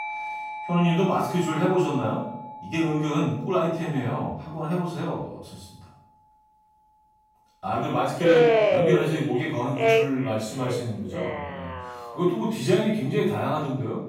현우님도 마스크 줄 해보셨나요? 이게 은근 꿀 아이템이에요. 한번 해보세요. 썼습니다. 아, 그 마스크 연결해서 목에 거는 그줄 말씀하시는 거죠? 이것도 뭐 디자인이 굉장히 다양하던데요?